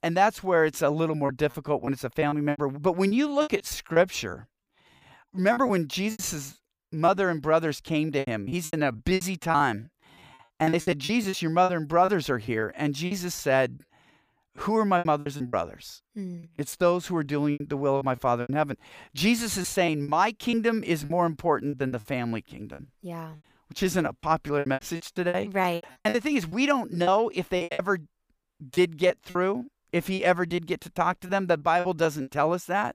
And that's where it's a little more difficult when it's a family member, but when you look at scripture, remember when Jesus's mother and brothers came to him, he's in a busy time. And they said, "Jesus, your mother and brothers are here." And Jesus said, who are my mothers and brothers? Mm. It's those who are doing the will of my Father in heaven. Jesus is saying, My kingdom is more important than the family kingdom. Yeah. Which isn't a popular message today. Right. And the thing is, we don't know if they ever did get through, if he ever did get to talk to them. The Bible doesn't tell us